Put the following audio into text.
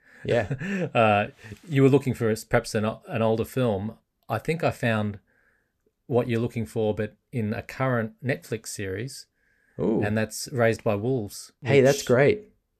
Yeah. uh you were looking for perhaps an an older film. I think I found what you're looking for, but in a current Netflix series, Ooh. and that's Raised by Wolves. Hey, which, that's great.